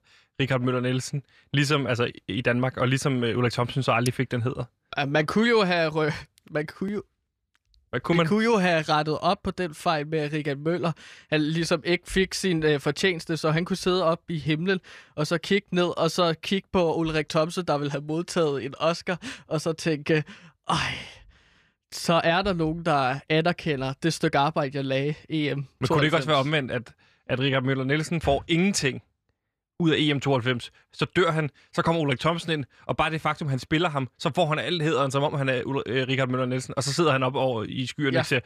Richard Møller Nielsen, ligesom altså, i Danmark, og ligesom øh, Ulrik Thomsen så aldrig fik den hedder. Man kunne jo have... Man kunne jo... Kunne man... Vi kunne jo have rettet op på den fejl med, at Richard Møller han ligesom ikke fik sin fortjeneste, så han kunne sidde op i himlen og så kigge ned og så kigge på Ulrik Thomsen, der vil have modtaget en Oscar, og så tænke, ej, så er der nogen, der anerkender det stykke arbejde, jeg lagde i EM. Men kunne det ikke også være omvendt, at, at Richard Møller Nielsen får ingenting? ud af EM92, så dør han, så kommer Ulrik Thomsen ind, og bare det faktum, at han spiller ham, så får han alle hederen, som om han er Møller Nielsen, og så sidder han op over i skyerne og ja. siger,